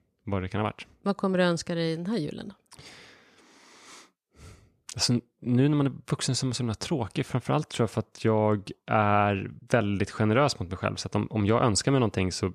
vad det kan ha varit. Vad kommer du önska dig i den här julen? Alltså, nu när man är vuxen så är det så himla tråkig, framförallt tror jag för att jag är väldigt generös mot mig själv, så att om, om jag önskar mig någonting så